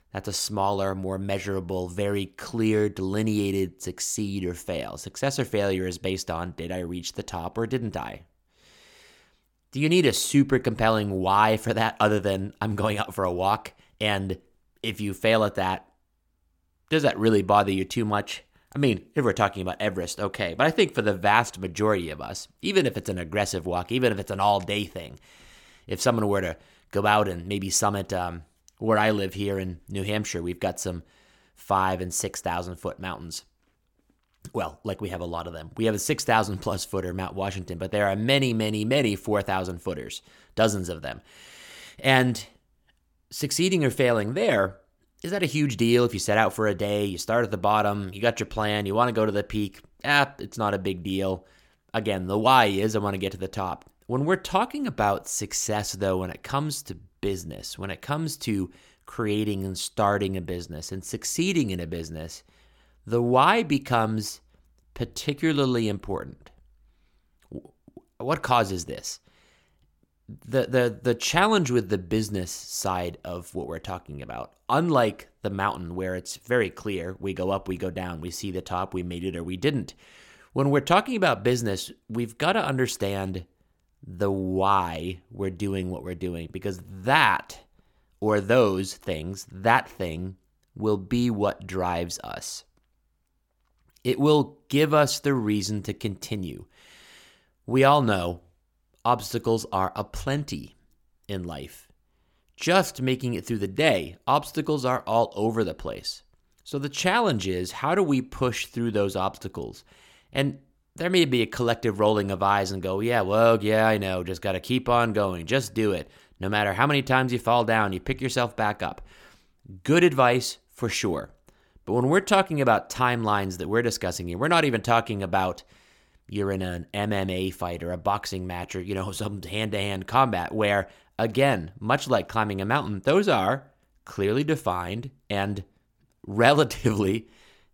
that's a smaller more measurable very clear delineated succeed or fail success or failure is based on did i reach the top or didn't i do you need a super compelling why for that other than i'm going out for a walk and if you fail at that does that really bother you too much? I mean, if we're talking about Everest, okay. But I think for the vast majority of us, even if it's an aggressive walk, even if it's an all-day thing, if someone were to go out and maybe summit um, where I live here in New Hampshire, we've got some five and six thousand-foot mountains. Well, like we have a lot of them. We have a six thousand-plus-footer, Mount Washington, but there are many, many, many four thousand-footers, dozens of them. And succeeding or failing there. Is that a huge deal if you set out for a day? You start at the bottom, you got your plan, you want to go to the peak. Eh, it's not a big deal. Again, the why is I want to get to the top. When we're talking about success, though, when it comes to business, when it comes to creating and starting a business and succeeding in a business, the why becomes particularly important. What causes this? the the the challenge with the business side of what we're talking about unlike the mountain where it's very clear we go up we go down we see the top we made it or we didn't when we're talking about business we've got to understand the why we're doing what we're doing because that or those things that thing will be what drives us it will give us the reason to continue we all know obstacles are a plenty in life just making it through the day obstacles are all over the place so the challenge is how do we push through those obstacles and there may be a collective rolling of eyes and go yeah well yeah i know just gotta keep on going just do it no matter how many times you fall down you pick yourself back up good advice for sure but when we're talking about timelines that we're discussing here we're not even talking about you're in an mma fight or a boxing match or you know some hand-to-hand combat where again much like climbing a mountain those are clearly defined and relatively